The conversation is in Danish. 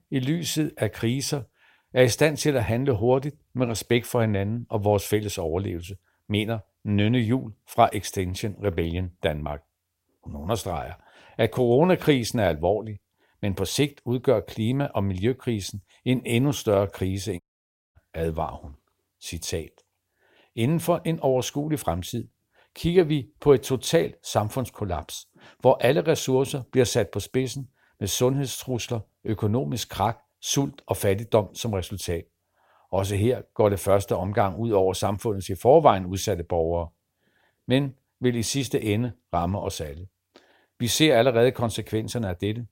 i lyset af kriser er i stand til at handle hurtigt med respekt for hinanden og vores fælles overlevelse, mener Nønne Jul fra Extension Rebellion Danmark. Hun understreger, at coronakrisen er alvorlig, men på sigt udgør klima- og miljøkrisen en endnu større krise end advarer hun. Citat. Inden for en overskuelig fremtid kigger vi på et totalt samfundskollaps, hvor alle ressourcer bliver sat på spidsen med sundhedstrusler, økonomisk krak sult og fattigdom som resultat. Også her går det første omgang ud over samfundets i forvejen udsatte borgere, men vil i sidste ende ramme os alle. Vi ser allerede konsekvenserne af dette,